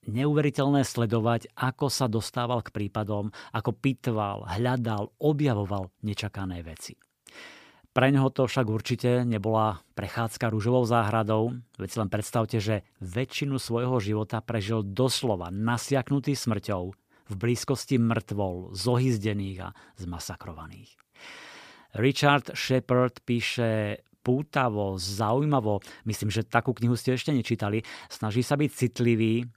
neuveriteľné sledovať, ako sa dostával k prípadom, ako pitval, hľadal, objavoval nečakané veci. Pre ňoho to však určite nebola prechádzka rúžovou záhradou. Veď len predstavte, že väčšinu svojho života prežil doslova nasiaknutý smrťou v blízkosti mŕtvol, zohyzdených a zmasakrovaných. Richard Shepard píše pútavo, zaujímavo, myslím, že takú knihu ste ešte nečítali, snaží sa byť citlivý,